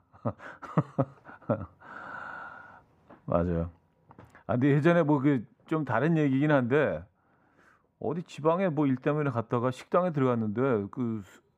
맞아요. 아, 근데 예전에 뭐그좀 다른 얘기긴 한데 어디 지방에 뭐일 때문에 갔다가 식당에 들어갔는데 그